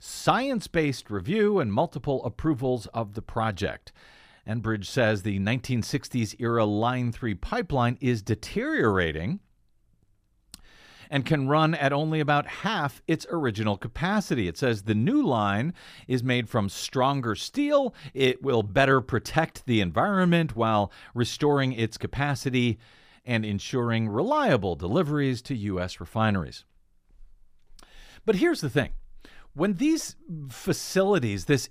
science-based review and multiple approvals of the project enbridge says the 1960s-era line 3 pipeline is deteriorating and can run at only about half its original capacity. it says the new line is made from stronger steel, it will better protect the environment while restoring its capacity and ensuring reliable deliveries to u.s. refineries. but here's the thing. When these facilities, this